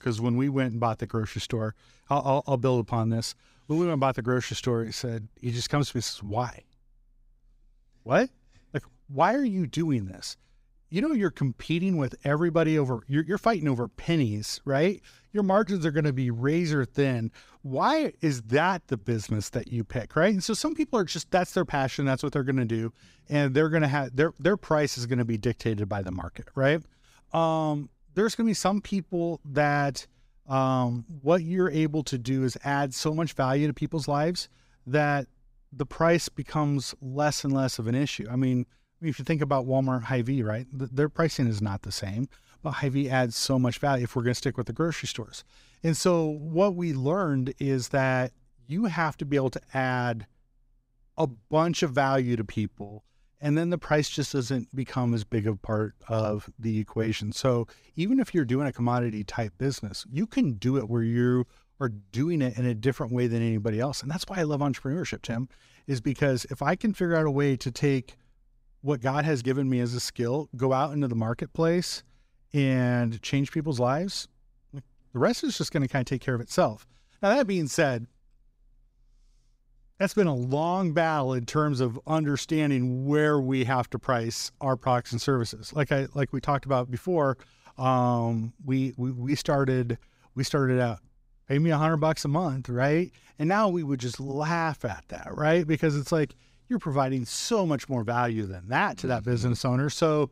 when we went and bought the grocery store, I'll, I'll, I'll build upon this. When we went and bought the grocery store, he said, he just comes to me and says, why? What? Like, why are you doing this? You know you're competing with everybody over. You're you're fighting over pennies, right? Your margins are going to be razor thin. Why is that the business that you pick, right? And so some people are just that's their passion. That's what they're going to do, and they're going to have their their price is going to be dictated by the market, right? Um, There's going to be some people that um, what you're able to do is add so much value to people's lives that the price becomes less and less of an issue. I mean. If you think about Walmart, Hy-Vee, right? Their pricing is not the same, but Hy-Vee adds so much value if we're going to stick with the grocery stores. And so, what we learned is that you have to be able to add a bunch of value to people, and then the price just doesn't become as big a part of the equation. So, even if you're doing a commodity type business, you can do it where you are doing it in a different way than anybody else. And that's why I love entrepreneurship, Tim, is because if I can figure out a way to take what God has given me as a skill go out into the marketplace and change people's lives, the rest is just going to kind of take care of itself. Now that being said, that's been a long battle in terms of understanding where we have to price our products and services. Like I, like we talked about before, um, we, we, we started, we started out, paying me a hundred bucks a month. Right. And now we would just laugh at that. Right. Because it's like, you're providing so much more value than that to that mm-hmm. business owner so